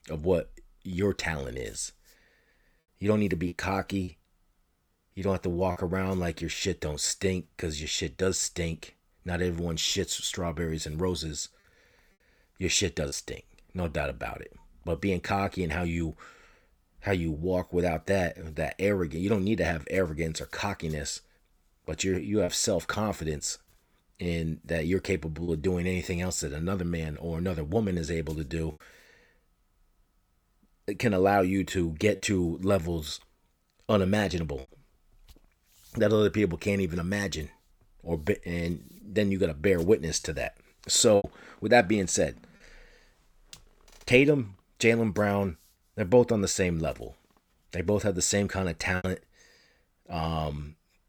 of what your talent is you don't need to be cocky you don't have to walk around like your shit don't stink cuz your shit does stink not everyone shits with strawberries and roses your shit does stink no doubt about it but being cocky and how you how you walk without that—that that arrogance. You don't need to have arrogance or cockiness, but you—you have self-confidence, in that you're capable of doing anything else that another man or another woman is able to do. It can allow you to get to levels unimaginable that other people can't even imagine, or be, and then you got to bear witness to that. So, with that being said, Tatum, Jalen Brown. They're both on the same level. They both have the same kind of talent. Um,